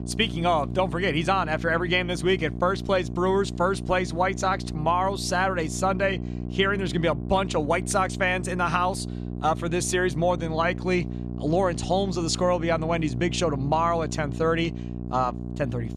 speaking of don't forget he's on after every game this week at first place brewers first place white sox tomorrow saturday sunday hearing there's going to be a bunch of white sox fans in the house uh, for this series, more than likely, Lawrence Holmes of the score will be on the Wendy's Big Show tomorrow at 10.30, uh,